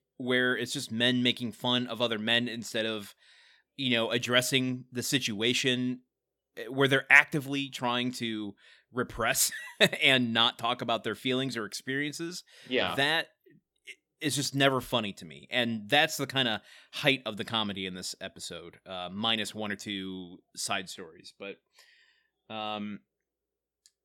where it's just men making fun of other men instead of you know addressing the situation where they're actively trying to. Repress and not talk about their feelings or experiences, yeah, that is just never funny to me, and that's the kind of height of the comedy in this episode, uh minus one or two side stories, but um